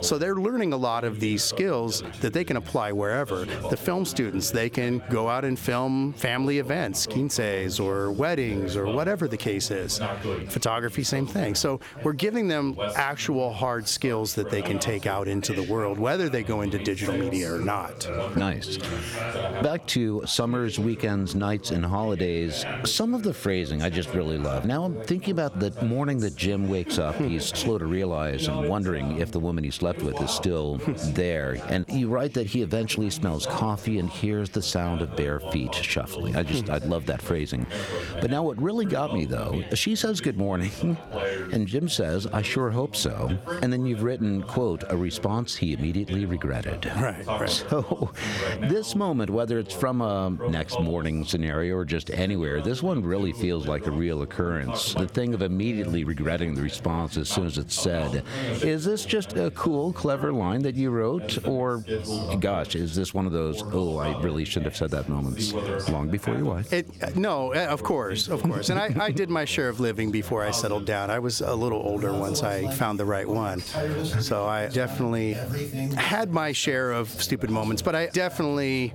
So they're learning a lot of these skills that they can apply wherever. The film students, they can go out and film family events, kinsays or weddings or whatever the case is. Photography, same thing. So we're giving them actual hard skills that they can take out into the world, whether they go into digital media or not. Nice. Back to summers, weekends, nights, and holidays. Some of the phrasing I just really love. Now, I'm thinking about the morning that Jim wakes up. he's slow to realize and wondering if the woman he slept with is still there. And you write that he eventually smells coffee and hears the sound of bare feet shuffling. I just, I love that phrasing. But now, what really got me though, she says good morning. And Jim says, I sure hope so. And then you've written, quote, a response he immediately regretted. Right, right. So this moment, whether it's from a next morning scenario or just anywhere, this one really feels like a real occurrence. The thing of immediately regretting the response as soon as it's said. Is this just a cool, clever line that you wrote? Or, gosh, is this one of those, oh, I really shouldn't have said that moments? Long before you wife. It no, of course, of course, and I, I did my share of living before I settled down. I was a little older once I found the right one, so I definitely had my share of stupid moments. But I definitely